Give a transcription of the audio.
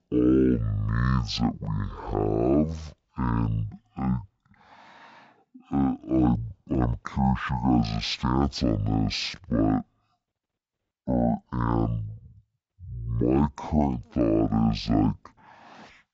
all needs that we have. And I, I, I'm curious your guys' stance on this, but, or, and my current thought is like,